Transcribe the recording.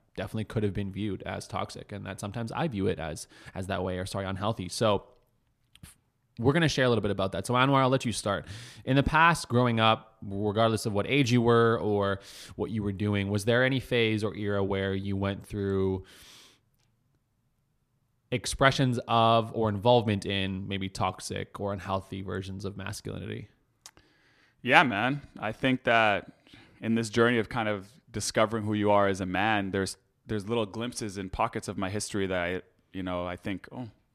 definitely could have been viewed as toxic and that sometimes I view it as as that way or sorry unhealthy. So we're gonna share a little bit about that. So, Anwar, I'll let you start. In the past, growing up, regardless of what age you were or what you were doing, was there any phase or era where you went through expressions of or involvement in maybe toxic or unhealthy versions of masculinity? Yeah, man. I think that in this journey of kind of discovering who you are as a man, there's there's little glimpses and pockets of my history that I, you know I think oh